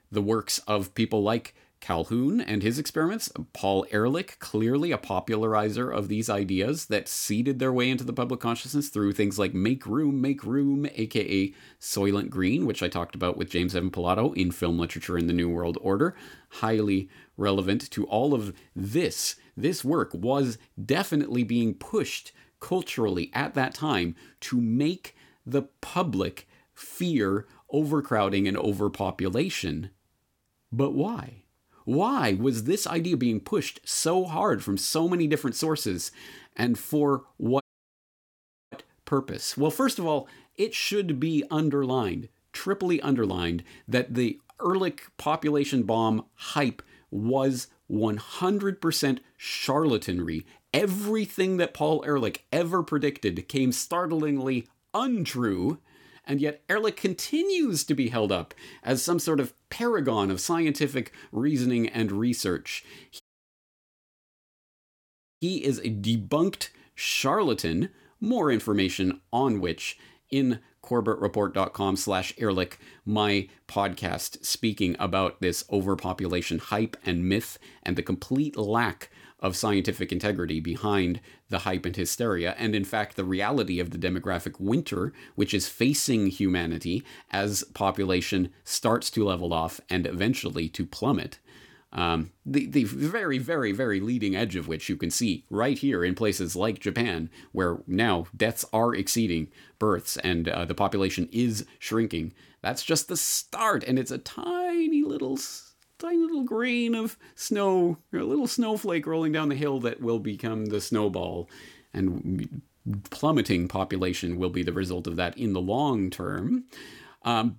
The works of people like Calhoun and his experiments, Paul Ehrlich, clearly a popularizer of these ideas that seeded their way into the public consciousness through things like Make Room, Make Room, aka Soylent Green, which I talked about with James Evan Pilato in Film Literature in the New World Order, highly relevant to all of this. This work was definitely being pushed culturally at that time to make the public fear overcrowding and overpopulation. But why? Why was this idea being pushed so hard from so many different sources? And for what purpose? Well, first of all, it should be underlined, triply underlined, that the Ehrlich population bomb hype was 100% charlatanry. Everything that Paul Ehrlich ever predicted came startlingly untrue. And yet, Ehrlich continues to be held up as some sort of paragon of scientific reasoning and research. He is a debunked charlatan. More information on which in corbettreport.com/ehrlich. My podcast speaking about this overpopulation hype and myth and the complete lack. Of scientific integrity behind the hype and hysteria, and in fact, the reality of the demographic winter, which is facing humanity as population starts to level off and eventually to plummet. Um, the the very very very leading edge of which you can see right here in places like Japan, where now deaths are exceeding births and uh, the population is shrinking. That's just the start, and it's a tiny little. Tiny little grain of snow, a little snowflake rolling down the hill that will become the snowball, and plummeting population will be the result of that in the long term. Um,